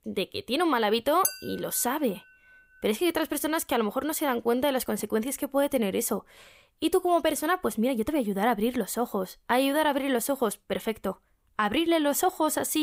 de que tiene un mal hábito y lo sabe. Pero es que hay otras personas que a lo mejor no se dan cuenta de las consecuencias que puede tener eso. Y tú como persona, pues mira, yo te voy a ayudar a abrir los ojos. A ayudar a abrir los ojos, perfecto. Abrirle los ojos así